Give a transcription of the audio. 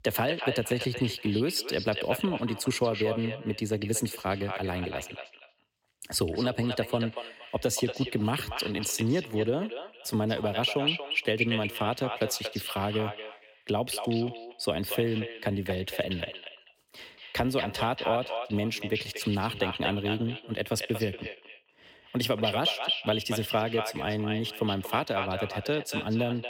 Der Fall wird tatsächlich nicht gelöst, er bleibt offen und die Zuschauer werden mit dieser Gewissensfrage allein gelassen. So unabhängig davon, ob das hier gut gemacht und inszeniert wurde, zu meiner Überraschung stellte mir mein Vater plötzlich die Frage: Glaubst du, so ein Film kann die Welt verändern? kann so ein Tatort die Menschen wirklich zum Nachdenken anregen und etwas bewirken? Und ich war überrascht, weil ich diese Frage zum einen nicht von meinem Vater erwartet hätte, zum anderen